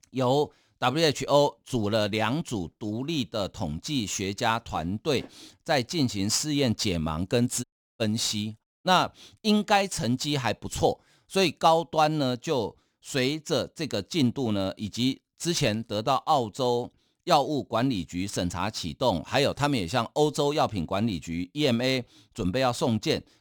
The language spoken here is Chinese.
由 WHO 组了两组独立的统计学家团队在进行试验解盲跟资分析。好、哦，那应该成绩还不错，所以高端呢就随着这个进度呢，以及之前得到澳洲药物管理局审查启动，还有他们也向欧洲药品管理局 EMA 准备要送件